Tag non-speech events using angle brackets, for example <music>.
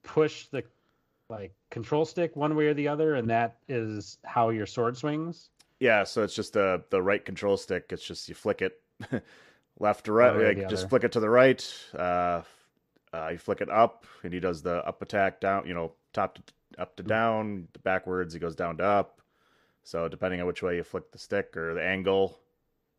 push the like control stick one way or the other, and that is how your sword swings? Yeah. So it's just the the right control stick. It's just you flick it <laughs> left to right. Or like, just other. flick it to the right. Uh, uh, you flick it up, and he does the up attack. Down, you know, top to up to down backwards. He goes down to up. So depending on which way you flick the stick or the angle,